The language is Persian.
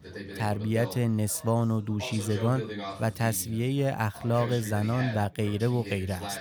تربیت نسوان و دوشیزگان و تصویه اخلاق زنان و غیره و غیره